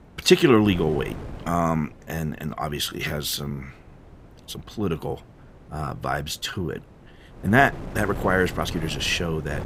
particular legal weight um, and and obviously has some some political. Uh, vibes to it and that that requires prosecutors to show that